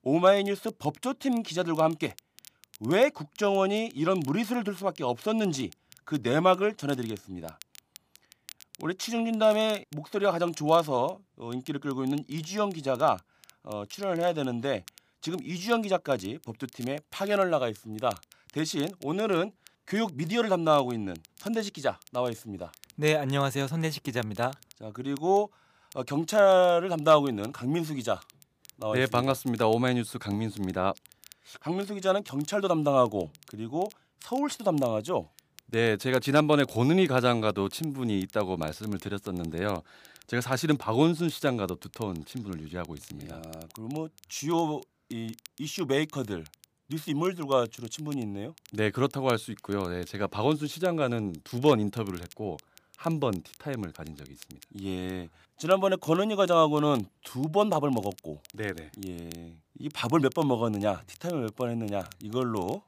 오마이뉴스 법조팀 기자들과 함께 왜 국정원이 이런 무리수를 둘 수밖에 없었는지 그 내막을 전해드리겠습니다. 우리 취중진담의 목소리가 가장 좋아서 인기를 끌고 있는 이주영 기자가 출연을 해야 되는데 지금 이주영 기자까지 법조팀에 파견을 나가 있습니다. 대신 오늘은 교육 미디어를 담당하고 있는 선대식 기자 나와 있습니다. 네 안녕하세요 선대식 기자입니다. 자 그리고 경찰을 담당하고 있는 강민수 기자. 네 있습니다. 반갑습니다. 오마이뉴스 강민수입니다. 강민수 기자는 경찰도 담당하고 그리고 서울시도 담당하죠? 네, 제가 지난번에 권은희 과장과도 친분이 있다고 말씀을 드렸었는데요. 제가 사실은 박원순 시장과도 두터운 친분을 유지하고 있습니다. 아, 그럼 뭐 주요 이, 이슈 메이커들, 뉴스 인물들과 주로 친분이 있네요? 네, 그렇다고 할수 있고요. 네, 제가 박원순 시장과는 두번 인터뷰를 했고. 한번 티타임을 가진 적이 있습니다. 예. 지난번에 권은희 과장하고는 두번 밥을 먹었고. 네네. 예. 이 밥을 몇번 먹었느냐, 티타임을 몇번 했느냐 이걸로